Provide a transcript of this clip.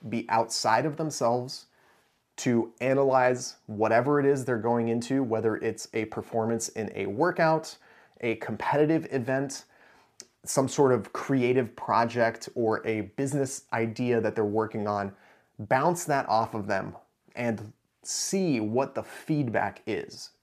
be outside of themselves to analyze whatever it is they're going into, whether it's a performance in a workout, a competitive event, some sort of creative project, or a business idea that they're working on. Bounce that off of them and see what the feedback is